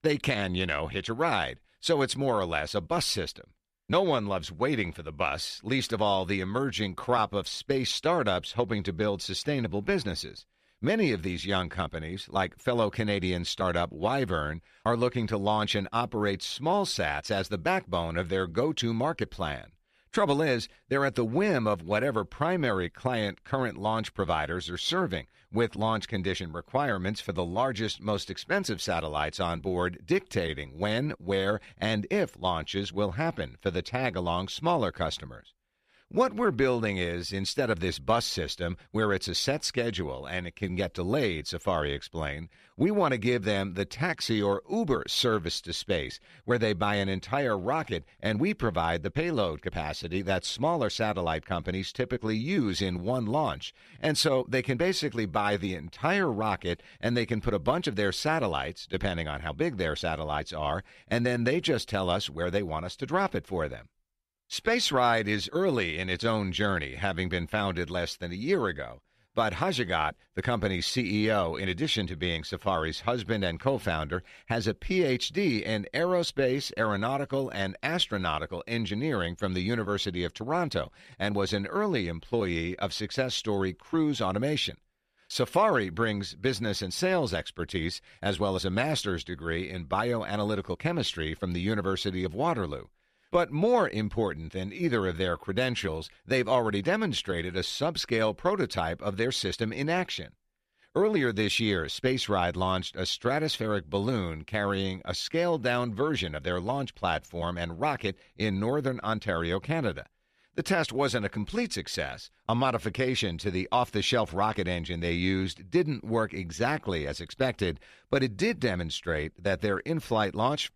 they can, you know, hitch a ride. So it's more or less a bus system. No one loves waiting for the bus, least of all the emerging crop of space startups hoping to build sustainable businesses. Many of these young companies, like fellow Canadian startup Wyvern, are looking to launch and operate small SATs as the backbone of their go-to market plan. Trouble is, they’re at the whim of whatever primary client current launch providers are serving, with launch condition requirements for the largest, most expensive satellites on board dictating when, where, and if launches will happen for the tag along smaller customers. What we're building is, instead of this bus system, where it's a set schedule and it can get delayed, Safari explained, we want to give them the taxi or Uber service to space, where they buy an entire rocket and we provide the payload capacity that smaller satellite companies typically use in one launch. And so they can basically buy the entire rocket and they can put a bunch of their satellites, depending on how big their satellites are, and then they just tell us where they want us to drop it for them space ride is early in its own journey having been founded less than a year ago but hajagat the company's ceo in addition to being safari's husband and co-founder has a phd in aerospace aeronautical and astronautical engineering from the university of toronto and was an early employee of success story cruise automation safari brings business and sales expertise as well as a master's degree in bioanalytical chemistry from the university of waterloo but more important than either of their credentials, they've already demonstrated a subscale prototype of their system in action. Earlier this year, Space Ride launched a stratospheric balloon carrying a scaled down version of their launch platform and rocket in Northern Ontario, Canada. The test wasn't a complete success. A modification to the off-the-shelf rocket engine they used didn't work exactly as expected, but it did demonstrate that their in-flight launch